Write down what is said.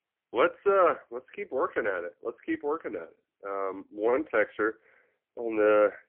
uh, let's keep working at it. Let's keep working at it. Um, one texture on the